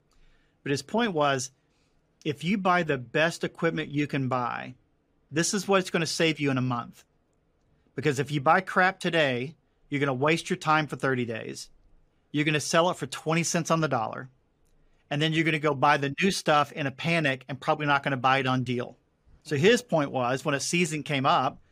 But his point was, if you buy the best equipment you can buy, this is what it's going to save you in a month. Because if you buy crap today, you're going to waste your time for 30 days, you're going to sell it for 20 cents on the dollar, and then you're going to go buy the new stuff in a panic and probably not going to buy it on deal. So his point was, when a season came up,